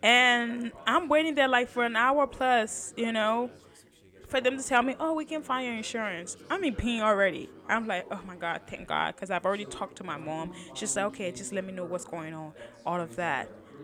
and i'm waiting there like for an hour plus you know for them to tell me, oh, we can find your insurance. I'm in pain already. I'm like, oh my god, thank God, because I've already talked to my mom. She like, okay, just let me know what's going on. All of that.